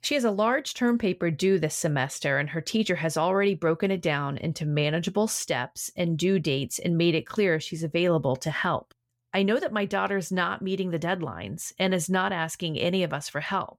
She has a large term paper due this semester, and her teacher has already broken it down into manageable steps and due dates and made it clear she's available to help. I know that my daughter's not meeting the deadlines and is not asking any of us for